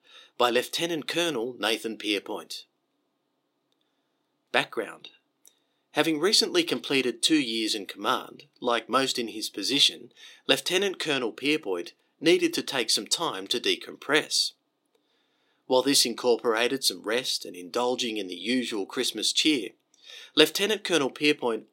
by Lieutenant Colonel Nathan Pierpoint. Background Having recently completed two years in command, like most in his position, Lieutenant Colonel Pierpoint needed to take some time to decompress. While this incorporated some rest and indulging in the usual Christmas cheer, Lieutenant Colonel Pierpoint